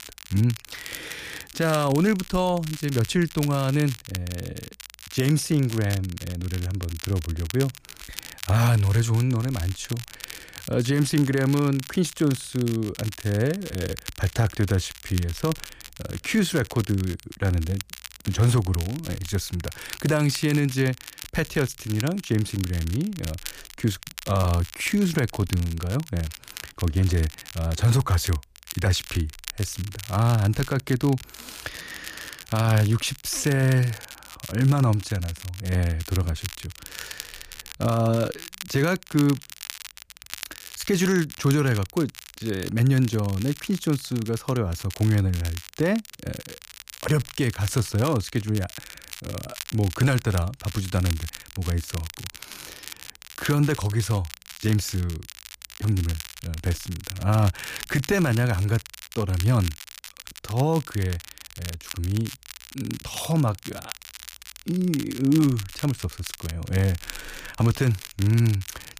음. 자 오늘부터 이제 며칠 동안은. 에... 제임스 잉그램의 노래를 한번 들어보려고요. 아 노래 좋은 노래 많죠. 아, 제임스 잉그램은 퀸시 존스한테 발탁되다시피해서 큐즈 어, 레코드라는데 전속으로 예, 있었습니다. 그 당시에는 이제 패티 어스틴이랑 제임스 잉그램이 큐즈 어, 아레코드인가요 어, 예, 거기 이제 어, 전속 가수이다시피 했습니다. 아 안타깝게도 아 60세 얼마 넘지 않아서 예 돌아가셨죠 아, 제가 그~ 스케줄을 조절해 갖고 이제 몇년 전에 퀸시존스가 서울에 와서 공연을 할때 어렵게 갔었어요 스케줄이 어, 뭐~ 그날따라 바쁘지도 않은데 뭐가 있어 갖고 그런데 거기서 제임스 형님을 뵀습니다 아~ 그때 만약에 안 갔더라면 더 그의 죽음이 더막 이 으, 참을 수 없었을 거예요. 예. 아무튼 음.